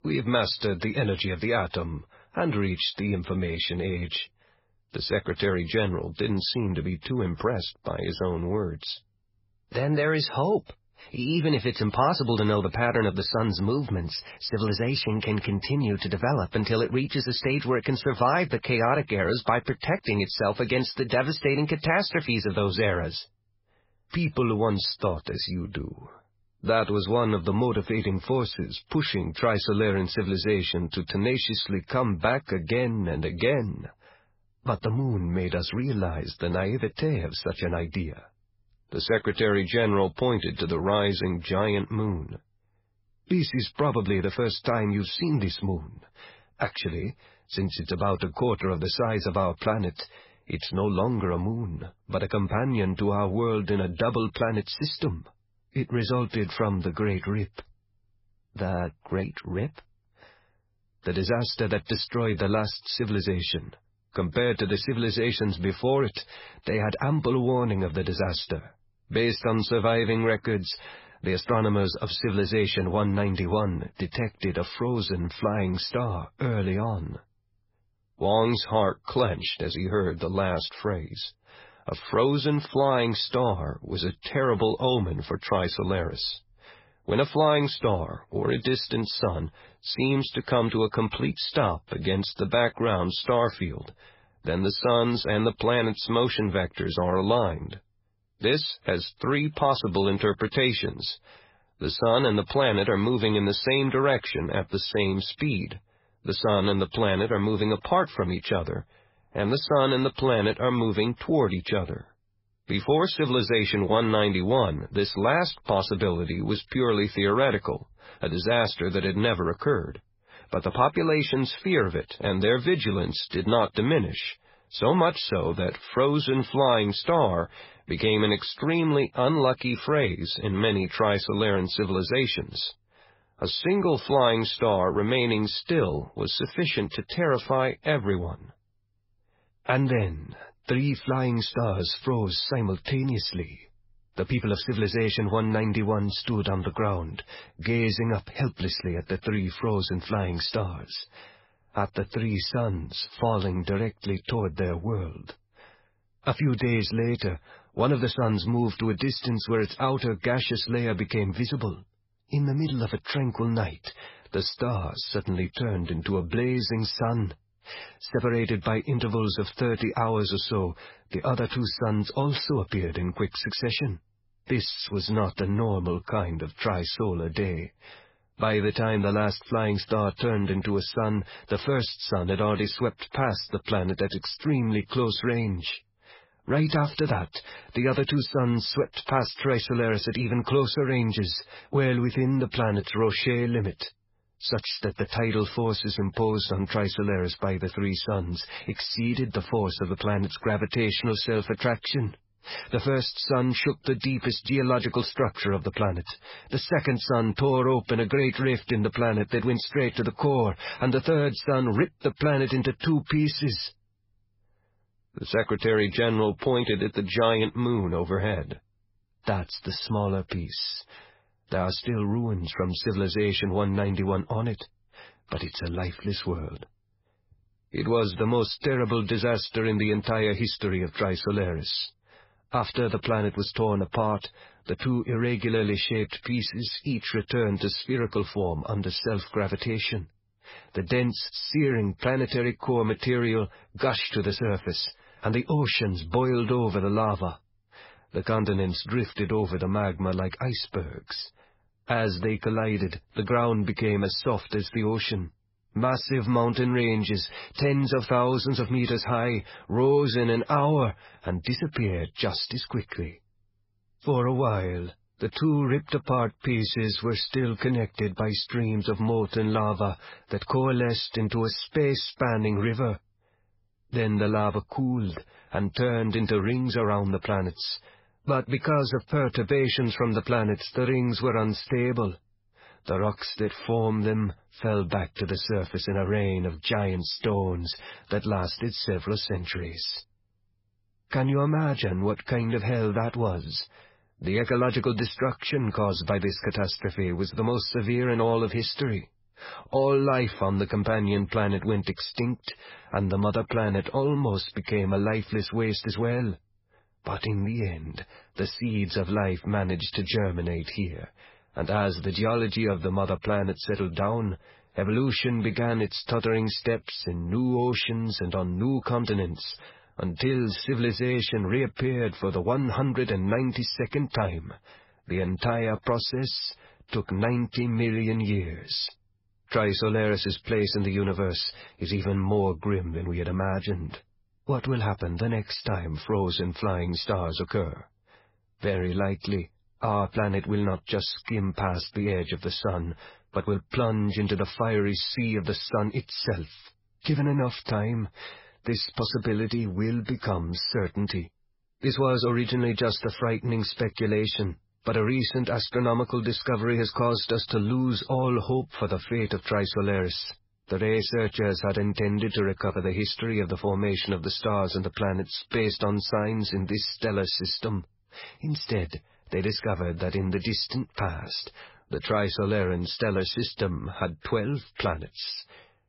We've mastered the energy of the atom and reached the Information Age." The Secretary General didn't seem to be too impressed by his own words. "Then there is hope. Even if it's impossible to know the pattern of the sun's movements, civilization can continue to develop until it reaches a stage where it can survive the chaotic eras by protecting itself against the devastating catastrophes of those eras." "People once thought as you do that was one of the motivating forces pushing trisolarian civilization to tenaciously come back again and again but the moon made us realize the naivete of such an idea the secretary general pointed to the rising giant moon. this is probably the first time you've seen this moon actually since it's about a quarter of the size of our planet it's no longer a moon but a companion to our world in a double planet system. It resulted from the Great Rip. The Great Rip? The disaster that destroyed the last civilization. Compared to the civilizations before it, they had ample warning of the disaster. Based on surviving records, the astronomers of Civilization 191 detected a frozen flying star early on. Wong's heart clenched as he heard the last phrase. A frozen flying star was a terrible omen for Trisolaris. When a flying star or a distant sun seems to come to a complete stop against the background star field, then the sun's and the planet's motion vectors are aligned. This has three possible interpretations: the sun and the planet are moving in the same direction at the same speed; the sun and the planet are moving apart from each other and the sun and the planet are moving toward each other before civilization one ninety one this last possibility was purely theoretical a disaster that had never occurred but the population's fear of it and their vigilance did not diminish so much so that frozen flying star became an extremely unlucky phrase in many trisolaran civilizations a single flying star remaining still was sufficient to terrify everyone and then three flying stars froze simultaneously. The people of Civilization One Ninety One stood on the ground, gazing up helplessly at the three frozen flying stars, at the three suns falling directly toward their world. A few days later one of the suns moved to a distance where its outer gaseous layer became visible. In the middle of a tranquil night the stars suddenly turned into a blazing sun separated by intervals of thirty hours or so the other two suns also appeared in quick succession this was not a normal kind of trisolar day by the time the last flying star turned into a sun the first sun had already swept past the planet at extremely close range right after that the other two suns swept past trisolaris at even closer ranges well within the planet's roche limit such that the tidal forces imposed on trisolaris by the three suns exceeded the force of the planet's gravitational self attraction the first sun shook the deepest geological structure of the planet the second sun tore open a great rift in the planet that went straight to the core and the third sun ripped the planet into two pieces. the secretary general pointed at the giant moon overhead that's the smaller piece. There are still ruins from civilization 191 on it, but it's a lifeless world. It was the most terrible disaster in the entire history of Trisolaris. After the planet was torn apart, the two irregularly shaped pieces each returned to spherical form under self-gravitation. The dense, searing planetary core material gushed to the surface, and the oceans boiled over the lava. The continents drifted over the magma like icebergs. As they collided, the ground became as soft as the ocean. Massive mountain ranges, tens of thousands of metres high, rose in an hour and disappeared just as quickly. For a while, the two ripped apart pieces were still connected by streams of molten lava that coalesced into a space spanning river. Then the lava cooled and turned into rings around the planets. But because of perturbations from the planets the rings were unstable. The rocks that formed them fell back to the surface in a rain of giant stones that lasted several centuries. Can you imagine what kind of hell that was? The ecological destruction caused by this catastrophe was the most severe in all of history. All life on the companion planet went extinct, and the mother planet almost became a lifeless waste as well but in the end the seeds of life managed to germinate here and as the geology of the mother planet settled down evolution began its tottering steps in new oceans and on new continents until civilization reappeared for the one hundred ninety second time. the entire process took ninety million years trisolaris' place in the universe is even more grim than we had imagined what will happen the next time frozen flying stars occur very likely our planet will not just skim past the edge of the sun but will plunge into the fiery sea of the sun itself given enough time this possibility will become certainty. this was originally just a frightening speculation but a recent astronomical discovery has caused us to lose all hope for the fate of trisolaris. The researchers had intended to recover the history of the formation of the stars and the planets based on signs in this stellar system. Instead, they discovered that in the distant past, the Trisolaran stellar system had twelve planets.